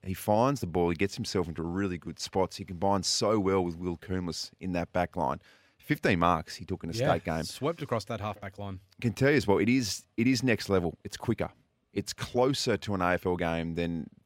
he finds the ball he gets himself into really good spots he combines so well with will Coomlis in that back line 15 marks he took in a yeah, state game swept across that halfback line can tell you as well it is it is next level yeah. it's quicker it's closer to an afl game than